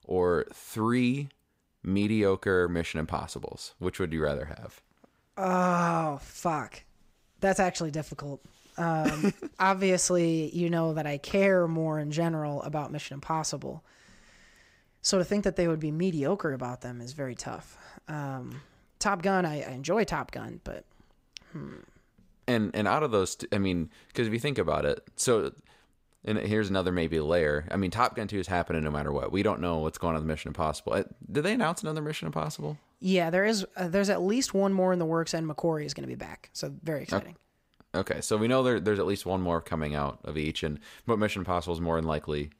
or three mediocre Mission Impossibles. Which would you rather have? Oh fuck, that's actually difficult. Um, Obviously, you know that I care more in general about Mission Impossible. So to think that they would be mediocre about them is very tough. Um, Top Gun, I, I enjoy Top Gun, but hmm. and and out of those, t- I mean, because if you think about it, so and here's another maybe layer. I mean, Top Gun Two is happening no matter what. We don't know what's going on the Mission Impossible. I, did they announce another Mission Impossible? Yeah, there is. Uh, there's at least one more in the works, and McQuarrie is going to be back, so very exciting. Okay. Okay, so we know there's at least one more coming out of each, and but Mission Impossible is more than likely,